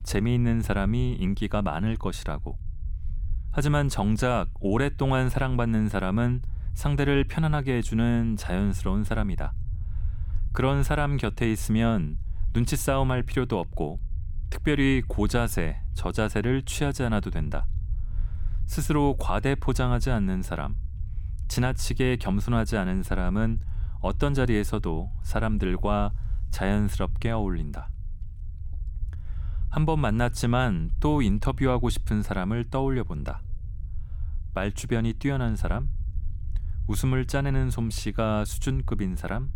재미있는 사람이 인기가 많을 것이라고. 하지만 정작 오랫동안 사랑받는 사람은 상대를 편안하게 해주는 자연스러운 사람이다. 그런 사람 곁에 있으면 눈치 싸움할 필요도 없고, 특별히 고자세, 저자세를 취하지 않아도 된다. 스스로 과대 포장하지 않는 사람, 지나치게 겸손하지 않은 사람은 어떤 자리에서도 사람들과 자연스럽게 어울린다. 한번 만났지만 또 인터뷰하고 싶은 사람을 떠올려 본다. 말주변이 뛰어난 사람? 웃음을 짜내는 솜씨가 수준급인 사람?